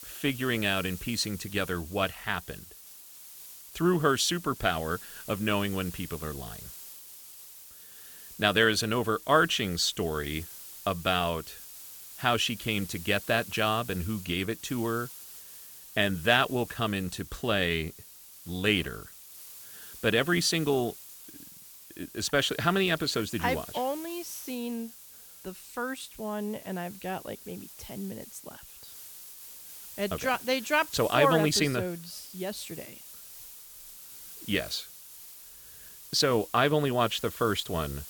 figuring out and piecing together what happened, through her superpower of knowing when people are lying. Now there is an overarching story about how she came to get that job and who gave it to her, and that will come into play later. But every single, especially how many episodes did you I've watch? I've only seen the first one and i've got like maybe 10 minutes left. They okay. dro- they dropped So four i've only seen the episodes yesterday. Yes. So i've only watched the first one.